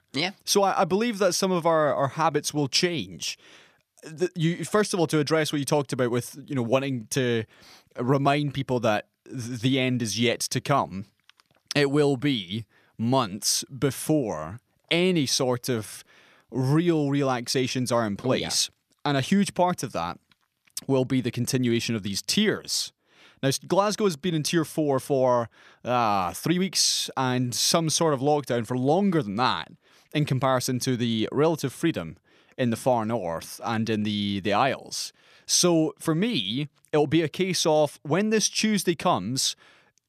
Yeah. So I, I believe that some of our, our habits will change. The, you, first of all, to address what you talked about with you know wanting to remind people that th- the end is yet to come, it will be months before any sort of real relaxations are in place, oh, yeah. and a huge part of that will be the continuation of these tiers. Now, Glasgow has been in Tier Four for uh, three weeks and some sort of lockdown for longer than that. In comparison to the relative freedom. In the far north and in the the Isles, so for me it will be a case of when this Tuesday comes,